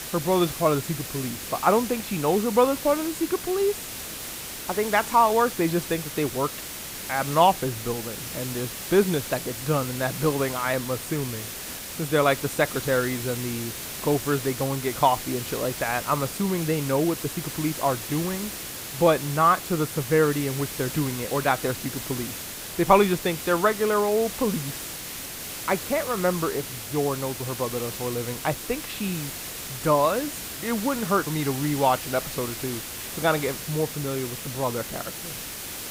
Her brother's part of the secret police, but I don't think she knows her brother's part of the secret police. I think that's how it works. They just think that they work at an office building and there's business that gets done in that building, I am assuming. Since they're like the secretaries and the gophers, they go and get coffee and shit like that. I'm assuming they know what the secret police are doing, but not to the severity in which they're doing it or that they're secret police. They probably just think they're regular old police. I can't remember if Yor knows what her brother does for a living. I think she does. It wouldn't hurt for me to rewatch an episode or two to kind of get more familiar with the brother character,